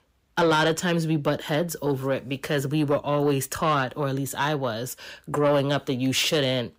a lot of times we butt heads over it because we were always taught, or at least I was growing up, that you shouldn't,